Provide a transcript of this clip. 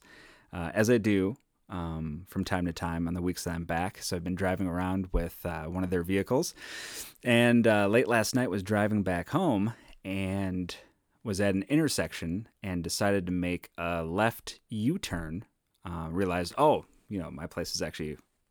uh, as I do um, from time to time on the weeks that I'm back. So I've been driving around with uh, one of their vehicles, and uh, late last night was driving back home and was at an intersection and decided to make a left U-turn. Uh, realized oh you know my place is actually